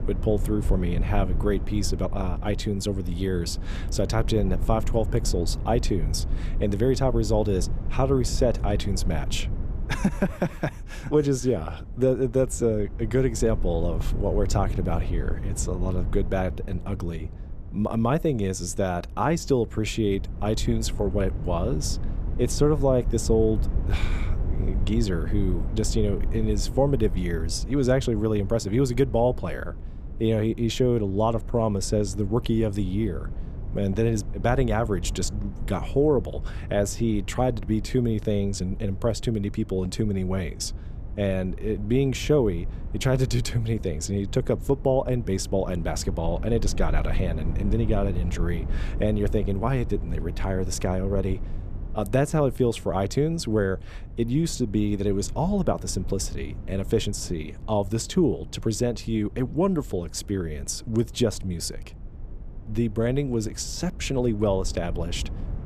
would pull through for me and have a great piece about uh, iTunes over the years. So I typed in 512 pixels, iTunes. And the very top result is how to reset iTunes match. which is yeah th- that's a, a good example of what we're talking about here it's a lot of good bad and ugly M- my thing is is that i still appreciate itunes for what it was it's sort of like this old geezer who just you know in his formative years he was actually really impressive he was a good ball player you know he, he showed a lot of promise as the rookie of the year and then his batting average just got horrible as he tried to be too many things and, and impress too many people in too many ways. And it being showy, he tried to do too many things. And he took up football and baseball and basketball and it just got out of hand. And, and then he got an injury. And you're thinking, why didn't they retire this guy already? Uh, that's how it feels for iTunes, where it used to be that it was all about the simplicity and efficiency of this tool to present to you a wonderful experience with just music the branding was exceptionally well established